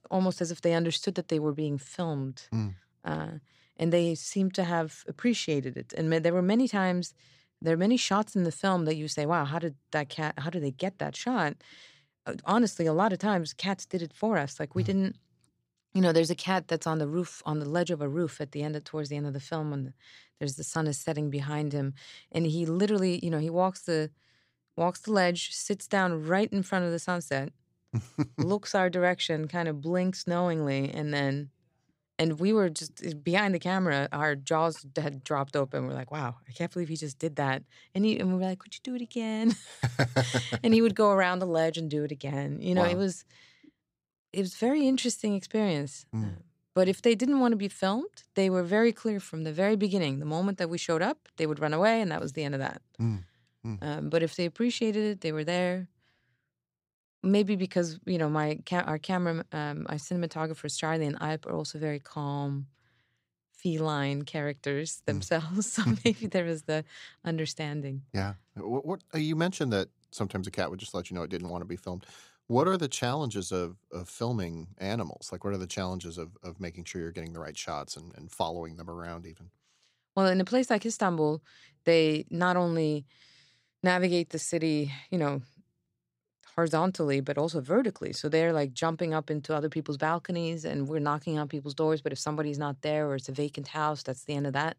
almost as if they understood that they were being filmed mm. uh, and they seemed to have appreciated it and there were many times there are many shots in the film that you say wow how did that cat how did they get that shot honestly a lot of times cats did it for us like we didn't you know there's a cat that's on the roof on the ledge of a roof at the end of, towards the end of the film when the, there's the sun is setting behind him and he literally you know he walks the walks the ledge sits down right in front of the sunset looks our direction kind of blinks knowingly and then and we were just behind the camera our jaws had dropped open we're like wow i can't believe he just did that and, he, and we were like would you do it again and he would go around the ledge and do it again you know wow. it was it was a very interesting experience mm. but if they didn't want to be filmed they were very clear from the very beginning the moment that we showed up they would run away and that was the end of that mm. Mm. Um, but if they appreciated it they were there Maybe because you know my ca- our camera, my um, cinematographer Charlie and I are also very calm, feline characters themselves. Mm-hmm. So maybe there is the understanding. Yeah. What, what you mentioned that sometimes a cat would just let you know it didn't want to be filmed. What are the challenges of, of filming animals? Like, what are the challenges of, of making sure you're getting the right shots and, and following them around even? Well, in a place like Istanbul, they not only navigate the city, you know horizontally but also vertically so they're like jumping up into other people's balconies and we're knocking on people's doors but if somebody's not there or it's a vacant house that's the end of that